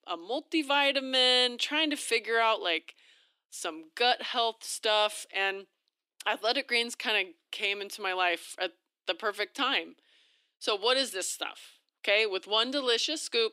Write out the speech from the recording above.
a multivitamin trying to figure out like some gut health stuff and athletic greens kind of came into my life at the perfect time. So, what is this stuff? Okay, with one delicious scoop